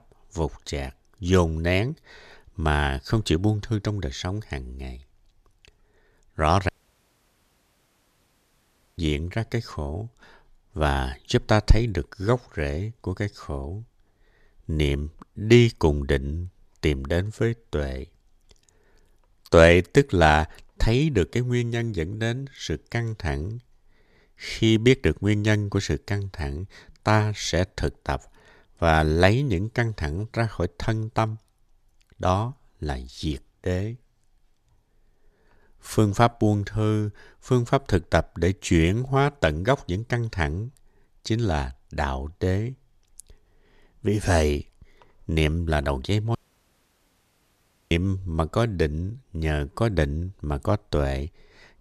vụt chạc, dồn nén mà không chịu buông thư trong đời sống hàng ngày. Rõ ràng, diện ra cái khổ và giúp ta thấy được gốc rễ của cái khổ. Niệm đi cùng định tìm đến với tuệ. Tuệ tức là thấy được cái nguyên nhân dẫn đến sự căng thẳng. Khi biết được nguyên nhân của sự căng thẳng, ta sẽ thực tập và lấy những căng thẳng ra khỏi thân tâm. Đó là diệt đế. Phương pháp buông thư, phương pháp thực tập để chuyển hóa tận gốc những căng thẳng chính là đạo đế. Vì vậy, niệm là đầu giấy mối niệm mà có định nhờ có định mà có tuệ